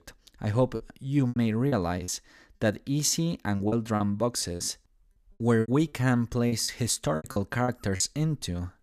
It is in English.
I hope you may realize that easy and well-drawn boxes, where we can place historical characters into,